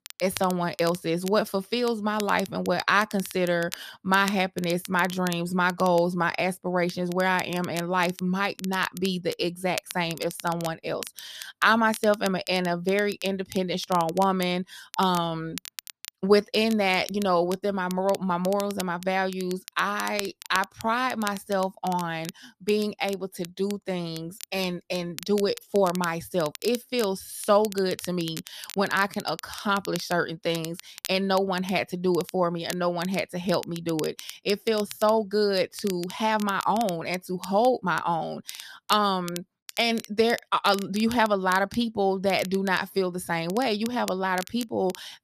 as someone else's what fulfills my life and what i consider my happiness my dreams my goals my aspirations where i am in life might not be the exact same as someone else i myself am a, and a very independent strong woman um, Within that, you know, within my moral, my morals and my values, I I pride myself on being able to do things and and do it for myself. It feels so good to me when I can accomplish certain things and no one had to do it for me and no one had to help me do it. It feels so good to have my own and to hold my own. Um. And there, are, you have a lot of people that do not feel the same way. You have a lot of people